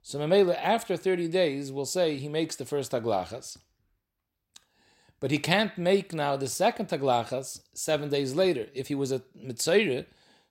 So, Mamela, after 30 days, will say he makes the first Taglachas, but he can't make now the second Taglachas seven days later. If he was a Metzayr,